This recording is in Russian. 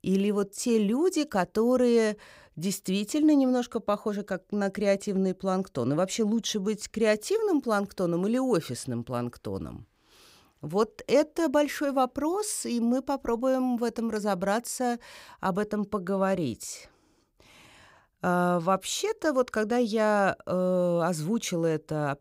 или вот те люди, которые действительно немножко похожи как на креативный планктон? И вообще лучше быть креативным планктоном или офисным планктоном? Вот это большой вопрос, и мы попробуем в этом разобраться, об этом поговорить. Вообще-то, вот когда я э, озвучила это